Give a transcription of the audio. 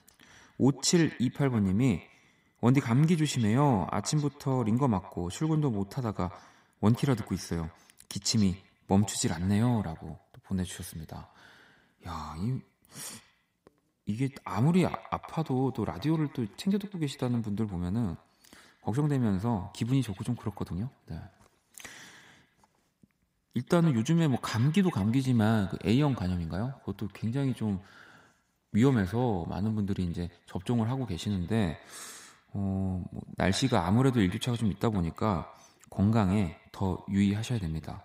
bit of a little bit of a little bit of a l i t t l 멈추질 않네요라고 보내주셨습니다. 야 이, 이게 아무리 아파도 또 라디오를 또 챙겨 듣고 계시다는 분들 보면은 걱정되면서 기분이 좋고 좀 그렇거든요. 네. 일단은 요즘에 뭐 감기도 감기지만 그 A형 간염인가요? 그것도 굉장히 좀 위험해서 많은 분들이 이제 접종을 하고 계시는데 어, 뭐 날씨가 아무래도 일교차가 좀 있다 보니까 건강에 더 유의하셔야 됩니다.